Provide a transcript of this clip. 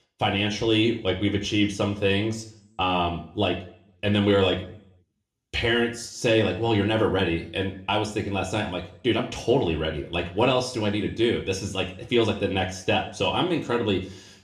Financially, like we've achieved some things. Um, like, and then we were like, parents say like well you're never ready and i was thinking last night i'm like dude i'm totally ready like what else do i need to do this is like it feels like the next step so i'm incredibly